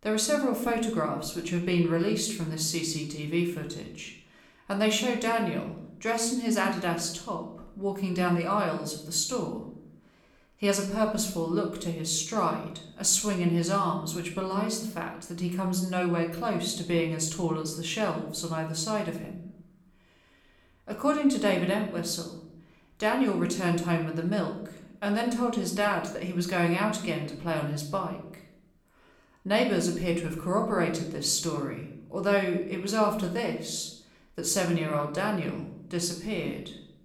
There are several photographs which have been released from this CCTV footage, and they show Daniel, dressed in his Adidas top, walking down the aisles of the store. He has a purposeful look to his stride, a swing in his arms which belies the fact that he comes nowhere close to being as tall as the shelves on either side of him. According to David Entwistle, Daniel returned home with the milk and then told his dad that he was going out again to play on his bike. Neighbours appear to have corroborated this story, although it was after this that seven year old Daniel disappeared.